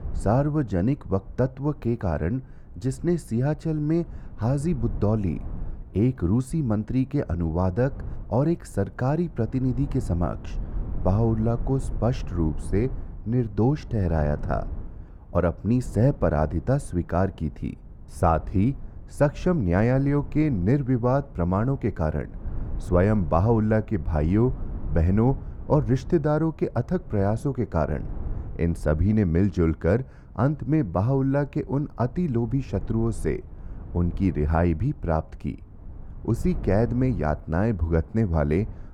सार्वजनिक वक्तत्व के कारण जिसने सियाचल में हाजी बुद्दौली एक रूसी मंत्री के अनुवादक और एक सरकारी प्रतिनिधि के समक्ष बाहउुल्लाह को स्पष्ट रूप से निर्दोष ठहराया था और अपनी सहपराधिता स्वीकार की थी साथ ही सक्षम न्यायालयों के निर्विवाद प्रमाणों के कारण स्वयं बाहुल्ला के भाइयों बहनों और रिश्तेदारों के अथक प्रयासों के कारण इन सभी ने मिलजुल कर अंत में बाहुल्ला के उन अति लोभी शत्रुओं से उनकी रिहाई भी प्राप्त की उसी कैद में यातनाएं भुगतने वाले